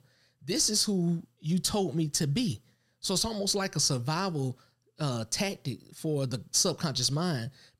this is who you told me to be. So it's almost like a survival. Uh, tactic for the subconscious mind